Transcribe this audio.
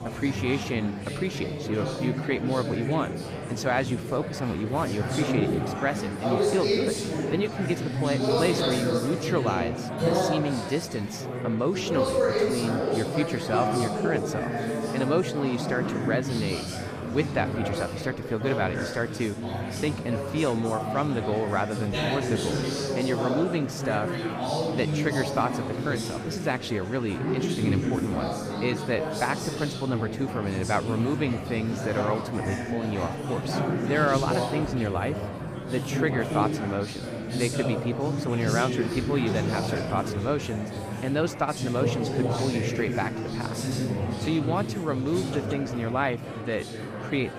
Appreciation appreciates you. You create more of what you want. And so, as you focus on what you want, you appreciate it, you express it, and you feel good. Then you can get to the pl- place where you neutralize the seeming distance emotionally between your future self and your current self. And emotionally, you start to resonate with that future self. You start to feel good about it. You start to think and feel more from the goal rather than toward the goal. And you're removing stuff that triggers thoughts of the current self. This is actually a really interesting and important one is that back to principle number two for a minute about removing things that are ultimately pulling you off course. There are a lot of things in your life that trigger thoughts and emotions they could be people so when you're around certain people you then have certain thoughts and emotions and those thoughts and emotions could pull you straight back to the past so you want to remove the things in your life that create